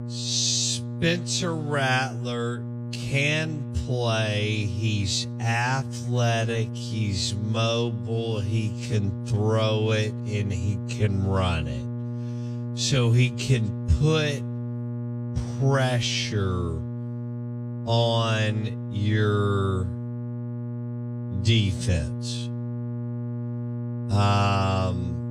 spencer rattler can play he's athletic he's mobile he can throw it and he can run it so he can put pressure on your defense um,